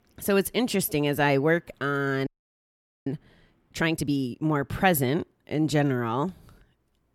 So it's interesting as I work on trying to be more present in general,